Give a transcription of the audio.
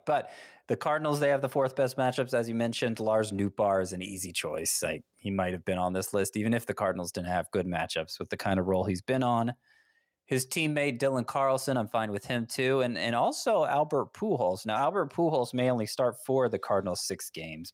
but the Cardinals—they have the fourth best matchups, as you mentioned. Lars Newbar is an easy choice; like he might have been on this list, even if the Cardinals didn't have good matchups with the kind of role he's been on. His teammate Dylan Carlson—I'm fine with him too—and and also Albert Pujols. Now, Albert Pujols may only start four of the Cardinals six games,